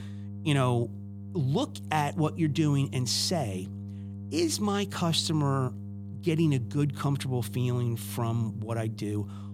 you know, look at what you're doing and say, is my customer getting a good, comfortable feeling from what I do?